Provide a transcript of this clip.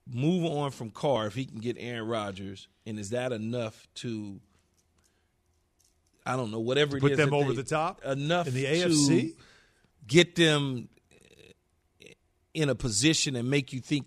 move on from Car if he can get Aaron Rodgers, and is that enough to I don't know. Whatever to it put is, put them that over they, the top enough in the AFC. To get them. In a position and make you think